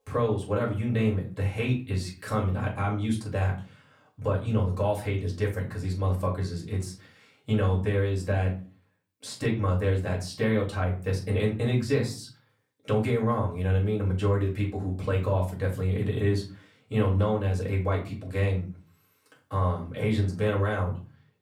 pros whatever you name it the hate is coming I, i'm used to that but you know the golf hate is different because these motherfuckers is, it's you know there is that stigma there's that stereotype this and, and, and it exists don't get it wrong. You know what I mean? a majority of the people who play golf are definitely, it is, you know, known as a white people game. Um, Asians been around,